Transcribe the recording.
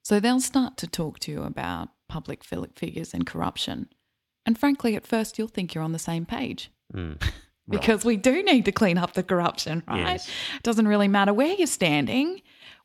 so they'll start to talk to you about public figures and corruption and frankly at first you'll think you're on the same page mm. right. because we do need to clean up the corruption right yes. it doesn't really matter where you're standing